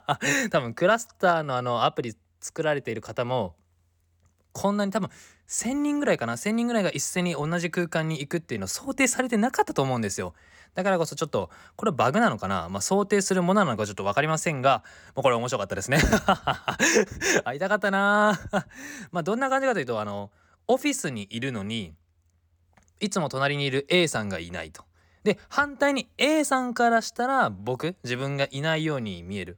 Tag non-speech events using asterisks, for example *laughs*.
。多分クラスターのあのアプリ作られている方もこんなに多分、千人ぐらいかな千人ぐらいが一斉に同じ空間に行くっていうのは想定されてなかったと思うんですよ。だからこそちょっと、これバグなのかなまあ想定するものなのかちょっとわかりませんが、もうこれ面白かったですね。会いたかったな *laughs* まあどんな感じかというと、あの、オフィスにいるのに、いつも隣にいる A さんがいないと。で、反対に A さんからしたら、僕、自分がいないように見える